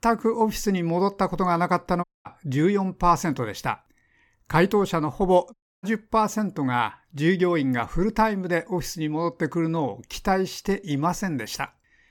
くオフィスに戻ったことがなかったの14%でした。回答者のほぼ70%が従業員がフルタイムでオフィスに戻ってくるのを期待していませんでした